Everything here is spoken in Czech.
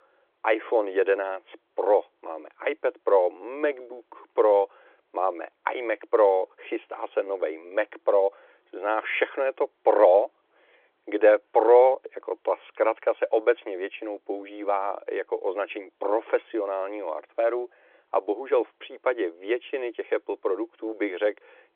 iPhone 11 Pro, máme iPad Pro, MacBook Pro, Máme iMac Pro, chystá se nový Mac Pro, to znamená všechno je to Pro, kde Pro, jako ta zkratka, se obecně většinou používá jako označení profesionálního hardwaru. A bohužel v případě většiny těch Apple produktů bych řekl,